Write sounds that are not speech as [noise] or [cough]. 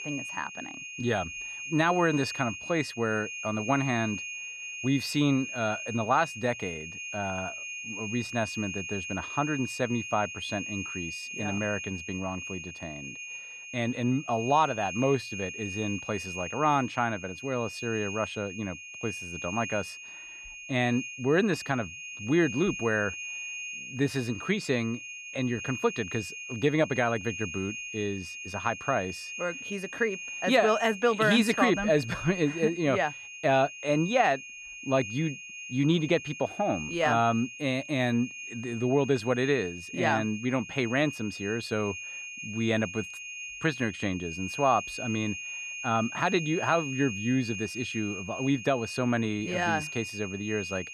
is happening. Yeah. Now we're in this kind of place where, on the one hand, we've seen uh, in the last decade, uh, a recent estimate that there's been a 175% increase yeah. in Americans being wrongfully detained. And, and a lot of that, most of it, is in places like Iran, China, Venezuela, Syria, Russia, you know, places that don't like us. And we're in this kind of weird loop where this is increasing and you're conflicted because giving up a guy like Victor Boot is is a high price. Or he's a creep, as, yeah, Will, as Bill Burns He's a creep, as, as, as, you know. [laughs] yeah. uh, and yet, like, you you need to get people home yeah. um and, and the world is what it is yeah. and we don't pay ransoms here so we end up with prisoner exchanges and swaps i mean um, how did you how have your views of this issue evolved? we've dealt with so many yeah. of these cases over the years like